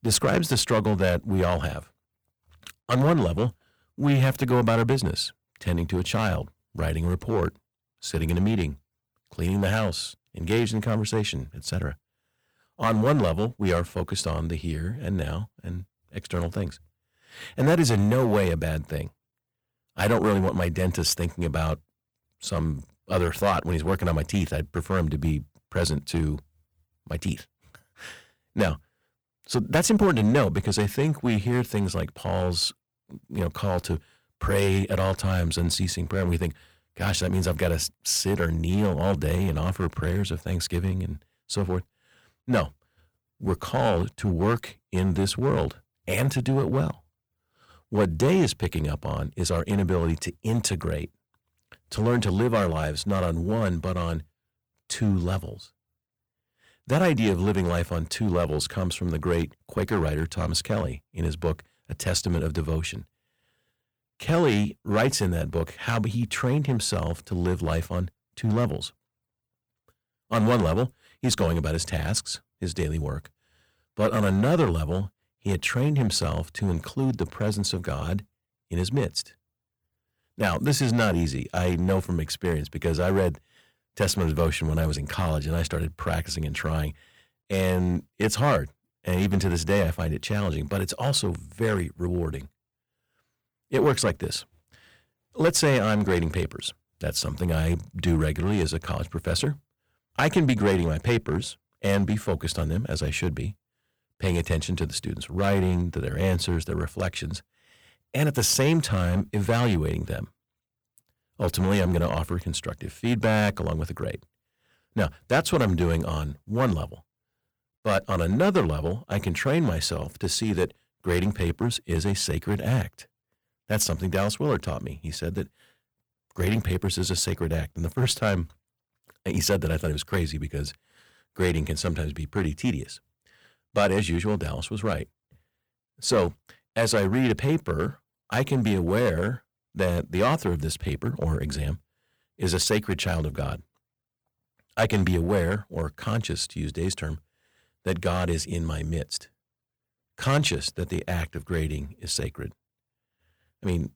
Describes the struggle that we all have. On one level, we have to go about our business, tending to a child, writing a report, sitting in a meeting, cleaning the house, engaged in conversation, etc. On one level, we are focused on the here and now and external things. And that is in no way a bad thing. I don't really want my dentist thinking about some other thought when he's working on my teeth. I'd prefer him to be present to my teeth. now, so that's important to know, because I think we hear things like Paul's you know, call to pray at all times, unceasing prayer, and we think, "Gosh, that means I've got to sit or kneel all day and offer prayers of Thanksgiving and so forth." No, we're called to work in this world and to do it well. What day is picking up on is our inability to integrate, to learn to live our lives, not on one, but on two levels. That idea of living life on two levels comes from the great Quaker writer Thomas Kelly in his book, A Testament of Devotion. Kelly writes in that book how he trained himself to live life on two levels. On one level, he's going about his tasks, his daily work. But on another level, he had trained himself to include the presence of God in his midst. Now, this is not easy. I know from experience because I read. Testament of devotion when I was in college and I started practicing and trying. And it's hard. And even to this day, I find it challenging, but it's also very rewarding. It works like this let's say I'm grading papers. That's something I do regularly as a college professor. I can be grading my papers and be focused on them as I should be, paying attention to the students' writing, to their answers, their reflections, and at the same time evaluating them. Ultimately, I'm going to offer constructive feedback along with a grade. Now, that's what I'm doing on one level. But on another level, I can train myself to see that grading papers is a sacred act. That's something Dallas Willard taught me. He said that grading papers is a sacred act. And the first time he said that, I thought it was crazy because grading can sometimes be pretty tedious. But as usual, Dallas was right. So as I read a paper, I can be aware. That the author of this paper or exam is a sacred child of God. I can be aware or conscious, to use Day's term, that God is in my midst, conscious that the act of grading is sacred. I mean,